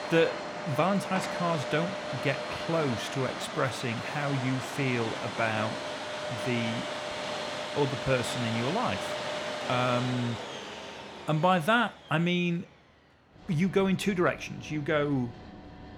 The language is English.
that Valentine's Cars don't get close to expressing how you feel about the other person in your life. Um, and by that, I mean you go in two directions you go